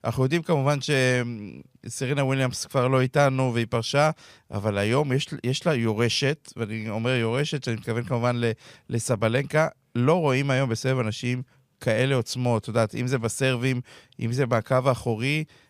יודעים כמובן שסרינה וויליאמס כבר לא איתנו, והיא פרשה, אבל היום יש לה יורשת, ואני אומר יורשת, שאני מתכוון כמובן לסבלנקה. לא רואים היום בסבב אנשים... כאלה עוצמות, את יודעת, אם זה בסרבים, אם, אם זה בקו האחורי,